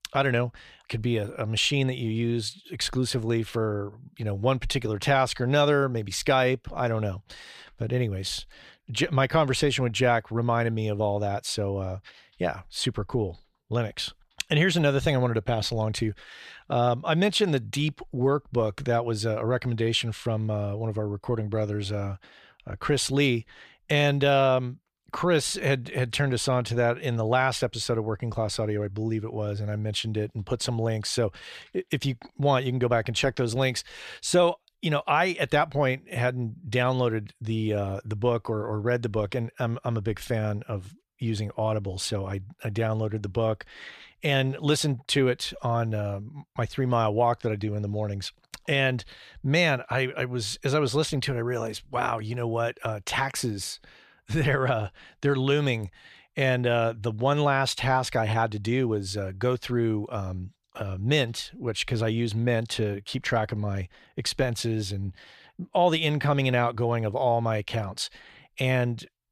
I don't know. It could be a, a machine that you use exclusively for you know one particular task or another, maybe Skype. I don't know. But, anyways, J- my conversation with Jack reminded me of all that. So, uh, yeah, super cool. Linux. And here's another thing I wanted to pass along to you. Um, I mentioned the Deep Workbook, that was uh, a recommendation from uh, one of our recording brothers, uh, uh, Chris Lee. And um, Chris had, had turned us on to that in the last episode of Working Class Audio, I believe it was, and I mentioned it and put some links. So, if you want, you can go back and check those links. So, you know, I at that point hadn't downloaded the uh, the book or, or read the book, and I'm I'm a big fan of using Audible, so I I downloaded the book and listened to it on uh, my three mile walk that I do in the mornings. And man, I, I was as I was listening to it, I realized, wow, you know what, uh, taxes. They're uh, they're looming, and uh, the one last task I had to do was uh, go through um, uh, Mint, which because I use Mint to keep track of my expenses and all the incoming and outgoing of all my accounts, and